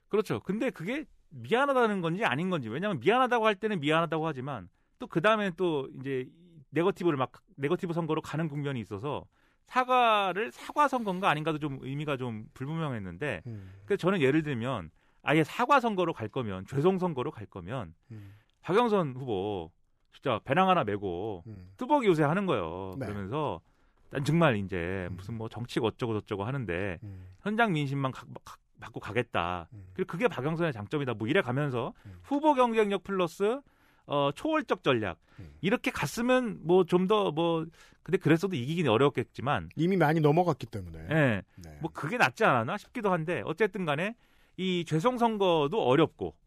그렇죠. 근데 그게 미안하다는 건지 아닌 건지, 왜냐면 하 미안하다고 할 때는 미안하다고 하지만 또그 다음에 또 이제 네거티브를 막 네거티브 선거로 가는 국면이 있어서 사과를 사과 선거인가 아닌가도 좀 의미가 좀 불분명했는데 음. 그 저는 예를 들면 아예 사과 선거로 갈 거면 죄송 선거로 갈 거면 음. 박영선 후보 진짜 배낭 하나 메고 뚜벅이 음. 요새 하는 거예요. 그러면서 네. 난 정말 이제 무슨 뭐 정치 어쩌고저쩌고 하는데 음. 현장 민심만 각, 각 받고 가겠다. 음. 그리고 그게 박영선의 장점이다. 뭐 이래 가면서 음. 후보 경쟁력 플러스 어, 초월적 전략. 음. 이렇게 갔으면 뭐좀더뭐 뭐 근데 그랬어도 이기기는 어렵겠지만 이미 많이 넘어갔기 때문에. 예. 네. 네. 뭐 그게 낫지 않나 싶기도 한데 어쨌든 간에 이 죄송 선거도 어렵고